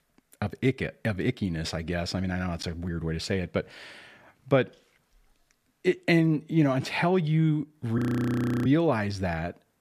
of ick of ickiness. I guess. I mean, I know it's a weird way to say it, but but it, and you know until you realize that.